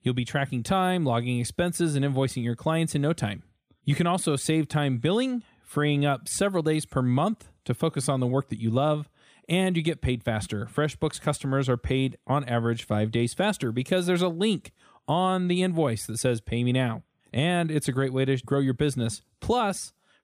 You'll be tracking time, logging expenses, and invoicing your clients in no time. You can also save time billing, freeing up several days per month to focus on the work that you love, and you get paid faster. FreshBooks customers are paid on average five days faster because there's a link on the invoice that says, Pay me now. And it's a great way to grow your business. Plus,